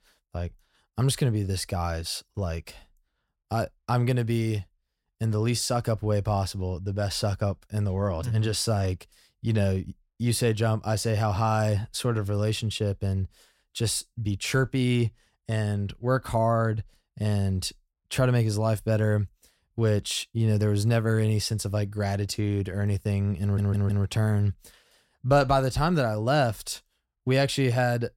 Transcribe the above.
like i'm just going to be this guy's like i i'm going to be in the least suck up way possible, the best suck up in the world. Mm-hmm. And just like, you know, you say jump, I say how high, sort of relationship, and just be chirpy and work hard and try to make his life better, which, you know, there was never any sense of like gratitude or anything in return. But by the time that I left, we actually had